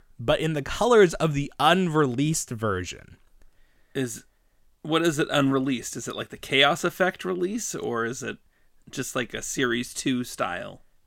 but in the colors of the unreleased version. Is what is it unreleased is it like the chaos effect release or is it just like a series 2 style